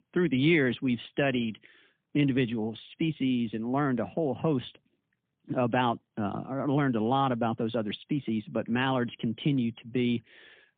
through the years, we've studied individual species and learned a whole host. About, uh, or learned a lot about those other species, but mallards continue to be